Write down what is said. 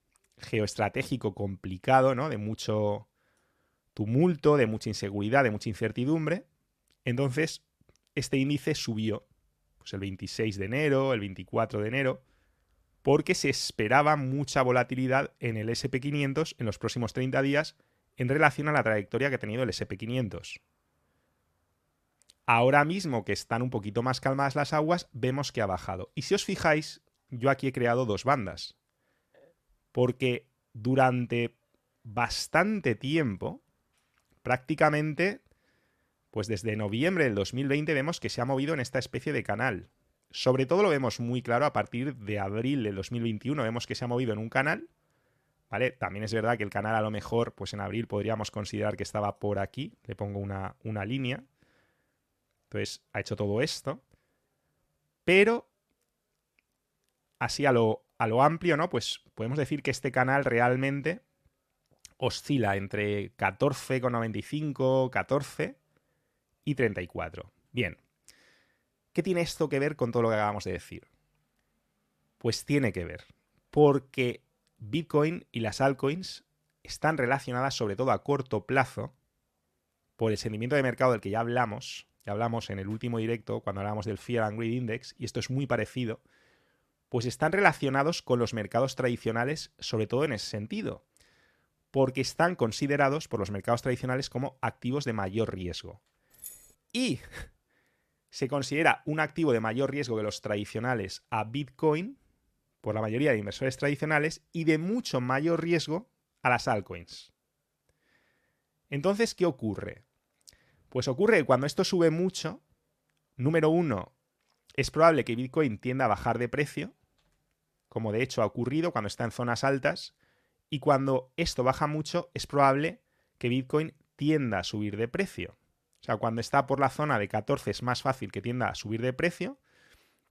geoestratégico complicado, ¿no? De mucho tumulto, de mucha inseguridad, de mucha incertidumbre, entonces este índice subió, pues el 26 de enero, el 24 de enero, porque se esperaba mucha volatilidad en el S&P 500 en los próximos 30 días en relación a la trayectoria que ha tenido el S&P 500. Ahora mismo que están un poquito más calmadas las aguas, vemos que ha bajado. Y si os fijáis, yo aquí he creado dos bandas. Porque durante bastante tiempo, prácticamente, pues desde noviembre del 2020 vemos que se ha movido en esta especie de canal. Sobre todo lo vemos muy claro a partir de abril del 2021, vemos que se ha movido en un canal. ¿vale? También es verdad que el canal a lo mejor, pues en abril podríamos considerar que estaba por aquí. Le pongo una, una línea. Entonces, ha hecho todo esto, pero así a lo, a lo amplio, ¿no? Pues podemos decir que este canal realmente oscila entre 14,95, 14 y 34. Bien, ¿qué tiene esto que ver con todo lo que acabamos de decir? Pues tiene que ver. Porque Bitcoin y las altcoins están relacionadas, sobre todo a corto plazo, por el sentimiento de mercado del que ya hablamos. Ya hablamos en el último directo, cuando hablamos del Fear and Greed Index, y esto es muy parecido, pues están relacionados con los mercados tradicionales, sobre todo en ese sentido, porque están considerados por los mercados tradicionales como activos de mayor riesgo. Y se considera un activo de mayor riesgo que los tradicionales a Bitcoin, por la mayoría de inversores tradicionales, y de mucho mayor riesgo a las altcoins. Entonces, ¿qué ocurre? Pues ocurre que cuando esto sube mucho, número uno, es probable que Bitcoin tienda a bajar de precio, como de hecho ha ocurrido cuando está en zonas altas, y cuando esto baja mucho, es probable que Bitcoin tienda a subir de precio. O sea, cuando está por la zona de 14 es más fácil que tienda a subir de precio.